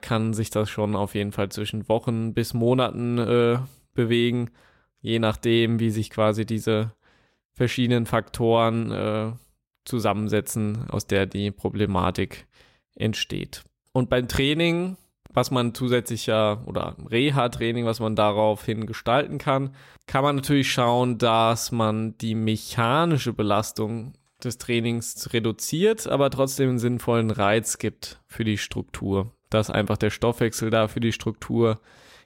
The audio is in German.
kann sich das schon auf jeden Fall zwischen Wochen bis Monaten äh, bewegen, je nachdem, wie sich quasi diese verschiedenen Faktoren. Äh, zusammensetzen, aus der die Problematik entsteht. Und beim Training, was man zusätzlich ja oder Reha-Training, was man daraufhin gestalten kann, kann man natürlich schauen, dass man die mechanische Belastung des Trainings reduziert, aber trotzdem einen sinnvollen Reiz gibt für die Struktur, dass einfach der Stoffwechsel da für die Struktur